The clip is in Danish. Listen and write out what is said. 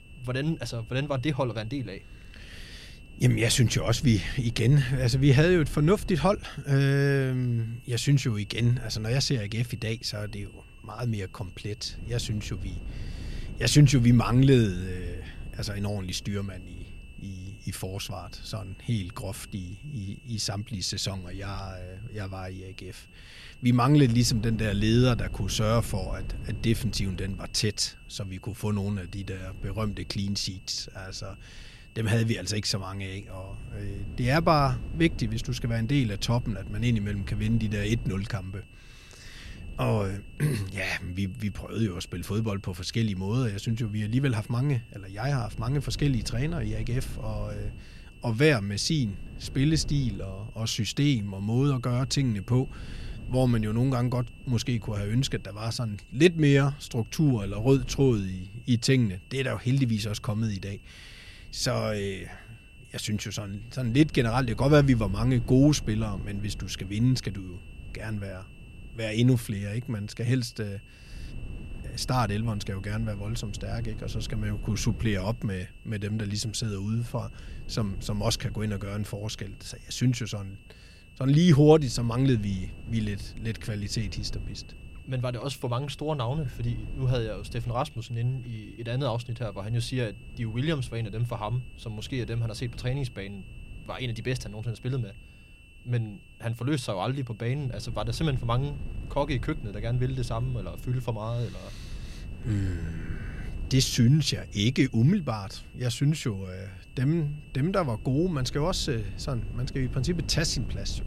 Hvordan, altså, hvordan var det hold at være en del af? Jamen, jeg synes jo også, vi igen... Altså, vi havde jo et fornuftigt hold. Øh, jeg synes jo igen... Altså, når jeg ser AGF i dag, så er det jo meget mere komplet. Jeg synes jo, vi... Jeg synes jo vi manglede øh, altså en ordentlig styrmand i, i i forsvaret, sådan helt groft i i, i samtlige sæsoner. Jeg øh, jeg var i AGF. Vi manglede ligesom den der leder der kunne sørge for at at defensiven den var tæt, så vi kunne få nogle af de der berømte clean sheets. Altså, dem havde vi altså ikke så mange af øh, det er bare vigtigt hvis du skal være en del af toppen at man indimellem kan vinde de der 1-0 kampe. Og øh, ja, vi, vi prøvede jo at spille fodbold på forskellige måder, jeg synes jo, vi har haft mange, eller jeg har haft mange forskellige træner i AGF, og hver øh, og med sin spillestil og, og system og måde at gøre tingene på, hvor man jo nogle gange godt måske kunne have ønsket, at der var sådan lidt mere struktur eller rød tråd i, i tingene. Det er der jo heldigvis også kommet i dag. Så øh, jeg synes jo sådan, sådan lidt generelt, det kan godt være, at vi var mange gode spillere, men hvis du skal vinde, skal du jo gerne være være endnu flere. Ikke? Man skal helst... Uh, start elveren skal jo gerne være voldsomt stærk, ikke? og så skal man jo kunne supplere op med, med dem, der ligesom sidder udefra, som, som også kan gå ind og gøre en forskel. Så jeg synes jo sådan, sådan lige hurtigt, så manglede vi, vi lidt, lidt kvalitet histerpist. Men var det også for mange store navne? Fordi nu havde jeg jo Steffen Rasmussen inde i et andet afsnit her, hvor han jo siger, at De Williams var en af dem for ham, som måske er dem, han har set på træningsbanen, var en af de bedste, han nogensinde har spillet med men han forløste sig jo aldrig på banen. Altså var der simpelthen for mange kokke i køkkenet, der gerne ville det samme, eller fylde for meget? Eller? Mm, det synes jeg ikke umiddelbart. Jeg synes jo, dem, dem der var gode, man skal, jo også, sådan, man skal jo i princippet tage sin plads jo.